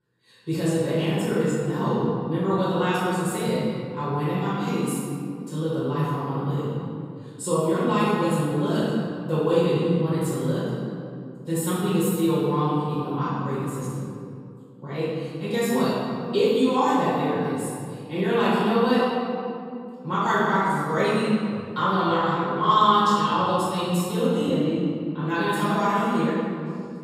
because if the answer is no remember what the last person said i went at my pace to live the life i want to live so if your life doesn't look the way that you want it to look then something is still wrong in your operating system, right? And guess what? If you are that therapist and you're like, you know what? My private practice is gravy. I wanna learn how to launch and all those things, still DM me. I'm not gonna talk about it on here,